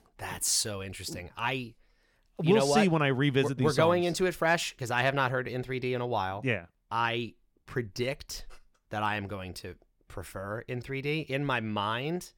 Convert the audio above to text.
That's so interesting. I You'll we'll see what? when I revisit we're, these We're songs. going into it fresh because I have not heard in 3D in a while. Yeah. I predict that I am going to prefer in 3D. In my mind,